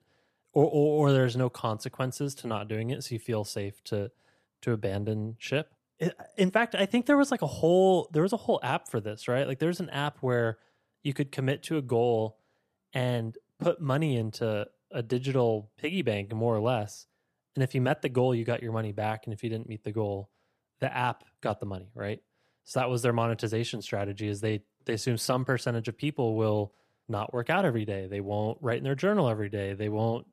Or, or, or there's no consequences to not doing it so you feel safe to, to abandon ship in fact i think there was like a whole there was a whole app for this right like there's an app where you could commit to a goal and put money into a digital piggy bank more or less and if you met the goal you got your money back and if you didn't meet the goal the app got the money right so that was their monetization strategy is they they assume some percentage of people will not work out every day. They won't write in their journal every day. They won't